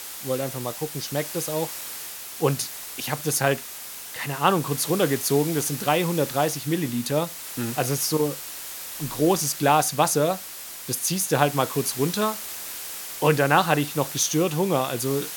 wollte einfach mal gucken, schmeckt das auch und ich habe das halt keine Ahnung, kurz runtergezogen das sind 330 Milliliter mhm. also es ist so ein großes Glas Wasser, das ziehst du halt mal kurz runter und danach hatte ich noch gestört Hunger, also